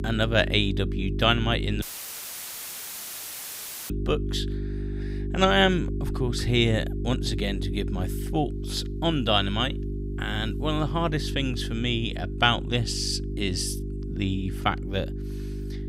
Another AEW dynamite in the books, and I am, of course, here once again to give my thoughts on dynamite. And one of the hardest things for me about this is the fact that